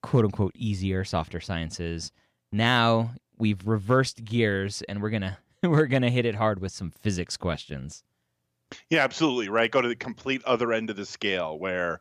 "quote unquote easier softer sciences. Now, we've reversed gears and we're going to we're going to hit it hard with some physics questions. Yeah, absolutely, right? Go to the complete other end of the scale where